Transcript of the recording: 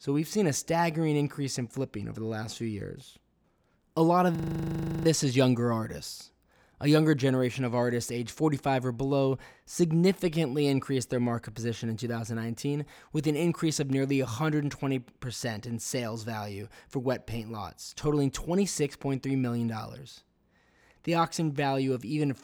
So we've seen a staggering increase in flipping over the last few years. A lot of this is younger artists. A younger generation of artists aged 45 or below significantly increased their market position in 2019 with an increase of nearly 120% in sales value for wet paint lots, totaling $26.3 million the auction value of even